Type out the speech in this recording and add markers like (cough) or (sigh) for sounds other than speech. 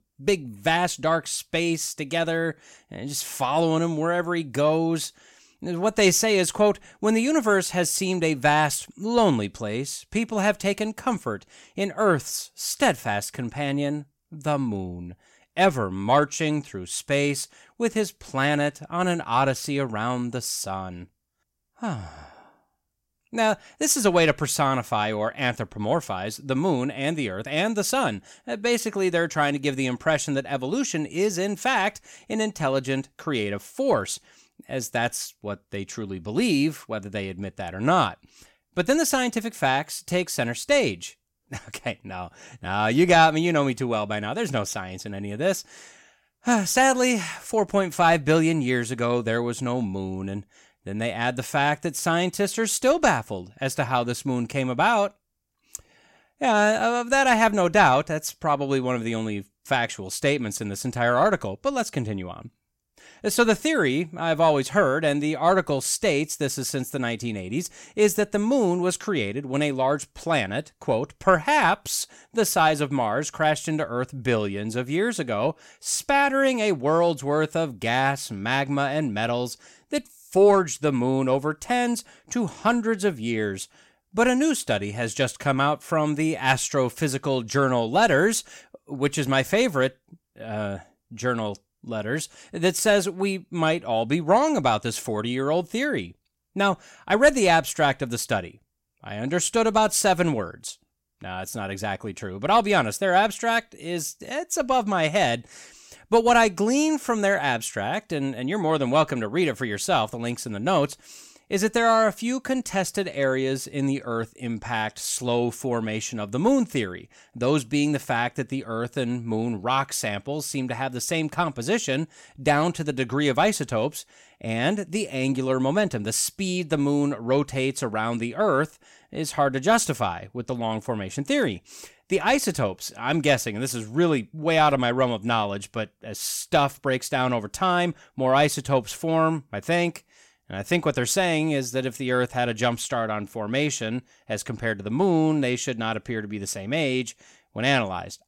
big, vast, dark space together and just following him wherever he goes. What they say is, quote, when the universe has seemed a vast, lonely place, people have taken comfort in Earth's steadfast companion, the moon, ever marching through space with his planet on an odyssey around the sun. (sighs) now, this is a way to personify or anthropomorphize the moon and the Earth and the sun. Basically, they're trying to give the impression that evolution is, in fact, an intelligent, creative force. As that's what they truly believe, whether they admit that or not. But then the scientific facts take center stage. Okay, no, no, you got me. You know me too well by now. There's no science in any of this. Uh, sadly, 4.5 billion years ago, there was no moon. And then they add the fact that scientists are still baffled as to how this moon came about. Yeah, uh, of that I have no doubt. That's probably one of the only factual statements in this entire article. But let's continue on. So, the theory I've always heard, and the article states this is since the 1980s, is that the moon was created when a large planet, quote, perhaps the size of Mars crashed into Earth billions of years ago, spattering a world's worth of gas, magma, and metals that forged the moon over tens to hundreds of years. But a new study has just come out from the astrophysical journal Letters, which is my favorite uh, journal letters that says we might all be wrong about this 40 year old theory. Now I read the abstract of the study. I understood about seven words. Now it's not exactly true, but I'll be honest their abstract is it's above my head. but what I glean from their abstract and, and you're more than welcome to read it for yourself, the links in the notes, is that there are a few contested areas in the Earth impact slow formation of the moon theory. Those being the fact that the Earth and moon rock samples seem to have the same composition down to the degree of isotopes and the angular momentum. The speed the moon rotates around the Earth is hard to justify with the long formation theory. The isotopes, I'm guessing, and this is really way out of my realm of knowledge, but as stuff breaks down over time, more isotopes form, I think. And I think what they're saying is that if the Earth had a jump start on formation as compared to the moon, they should not appear to be the same age when analyzed.